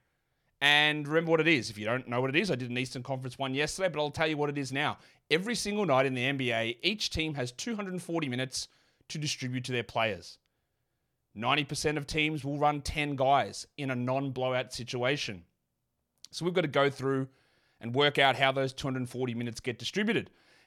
and remember what it is if you don't know what it is I did an Eastern Conference 1 yesterday but I'll tell you what it is now every single night in the NBA each team has 240 minutes to distribute to their players 90% of teams will run 10 guys in a non-blowout situation so we've got to go through and work out how those 240 minutes get distributed